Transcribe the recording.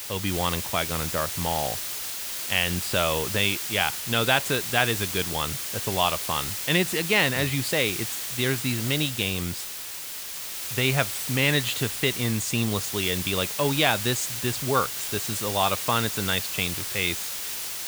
Obi-Wan and Qui-Gon and Darth Maul. And so they, yeah, no, that's a, that is a good one. That's a lot of fun. And it's, again, as you say, it's, there's these mini games. They have managed to fit in seamlessly and be like, oh, yeah, this, this works. This is a lot of fun. It's a nice change of pace.